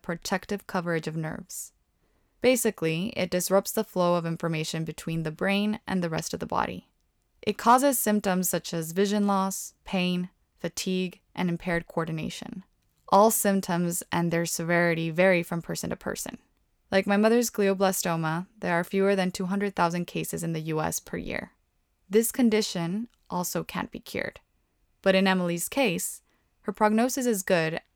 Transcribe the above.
protective coverage of nerves. Basically, it disrupts the flow of information between the brain and the rest of the body. It causes symptoms such as vision loss, pain, fatigue, and impaired coordination. All symptoms and their severity vary from person to person. Like my mother's glioblastoma, there are fewer than 200,000 cases in the US per year. This condition also can't be cured. But in Emily's case, her prognosis is good,